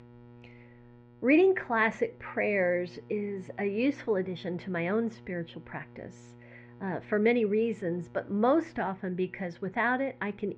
Reading classic prayers is a useful addition to my own spiritual practice. Uh, for many reasons, but most often because without it, I can